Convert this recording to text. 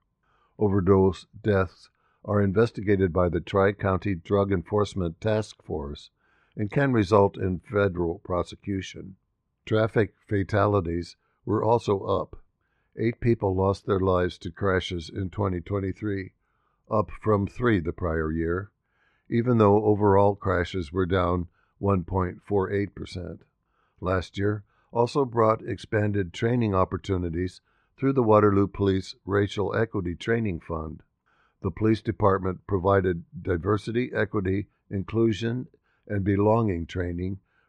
Overdose deaths are investigated by the Tri County Drug Enforcement Task Force and can result in federal prosecution. Traffic fatalities were also up. Eight people lost their lives to crashes in 2023, up from three the prior year, even though overall crashes were down 1.48%. Last year also brought expanded training opportunities through the Waterloo Police Racial Equity Training Fund. The Police Department provided diversity, equity, inclusion, and belonging training